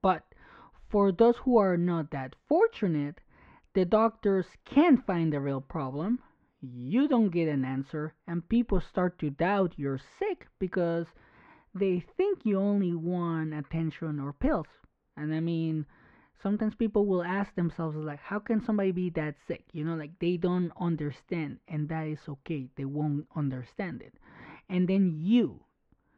But for those who are not that fortunate, the doctors can't find the real problem you don't get an answer and people start to doubt you're sick because they think you only want attention or pills and i mean sometimes people will ask themselves like how can somebody be that sick you know like they don't understand and that is okay they won't understand it and then you